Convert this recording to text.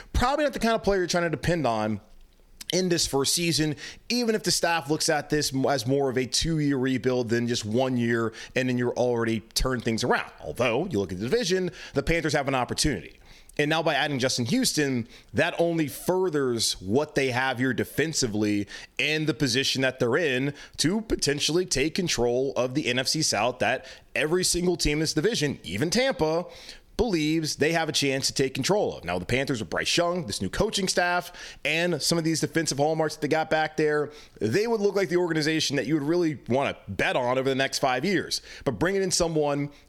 probably not the kind of player you're trying to depend on. In this first season, even if the staff looks at this as more of a two-year rebuild than just one year, and then you're already turned things around. Although you look at the division, the Panthers have an opportunity. And now by adding Justin Houston, that only furthers what they have here defensively and the position that they're in to potentially take control of the NFC South. That every single team in this division, even Tampa, Believes they have a chance to take control of. Now, the Panthers with Bryce Young, this new coaching staff, and some of these defensive hallmarks that they got back there, they would look like the organization that you would really want to bet on over the next five years. But bringing in someone